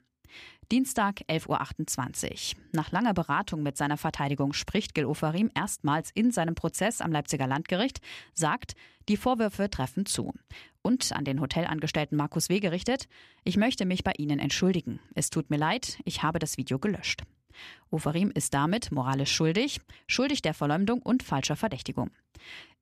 Dienstag, 11.28 Uhr. Nach langer Beratung mit seiner Verteidigung spricht Gil Ofarim erstmals in seinem Prozess am Leipziger Landgericht, sagt, die Vorwürfe treffen zu. Und an den Hotelangestellten Markus W. gerichtet, ich möchte mich bei Ihnen entschuldigen. Es tut mir leid, ich habe das Video gelöscht. Ofarim ist damit moralisch schuldig, schuldig der Verleumdung und falscher Verdächtigung.